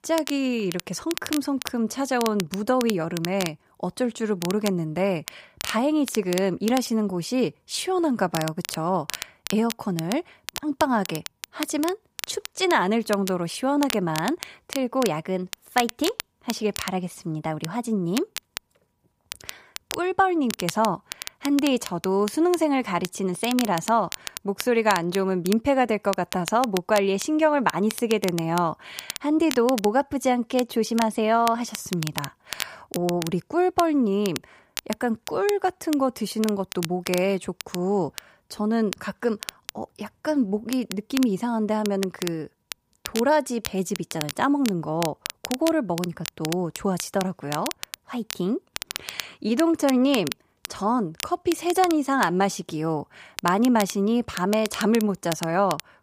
이렇게 성큼성큼 찾아온 무더위 여름에 어쩔 줄을 모르겠는데 다행히 지금 일하시는 곳이 시원한가 봐요. 그쵸. 에어컨을 빵빵하게 하지만 춥지는 않을 정도로 시원하게만 틀고 약은 파이팅 하시길 바라겠습니다. 우리 화진님 꿀벌님께서, 한디 저도 수능생을 가르치는 쌤이라서 목소리가 안 좋으면 민폐가 될것 같아서 목 관리에 신경을 많이 쓰게 되네요. 한디도 목 아프지 않게 조심하세요. 하셨습니다. 오, 우리 꿀벌님. 약간 꿀 같은 거 드시는 것도 목에 좋고, 저는 가끔 어, 약간 목이 느낌이 이상한데 하면은 그 도라지 배즙 있잖아요, 짜 먹는 거. 그거를 먹으니까 또 좋아지더라고요. 화이팅. 이동철님, 전 커피 3잔 이상 안 마시기요. 많이 마시니 밤에 잠을 못 자서요.